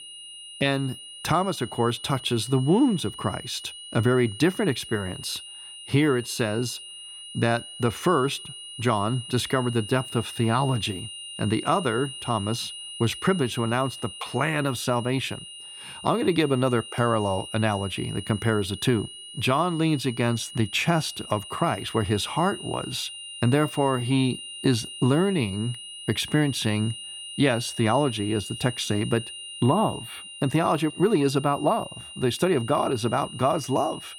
And Thomas, of course, touches the wounds of Christ, a very different experience. Here it says that the first, John, discovered the depth of theology, and the other, Thomas, was privileged to announce the plan of salvation. I'm going to give another parallel analogy that compares the two. John leans against the chest of Christ, where his heart was, and therefore he is learning, experiencing, yes, theology, as the texts say, but love and theology really is about love the study of God is about God's love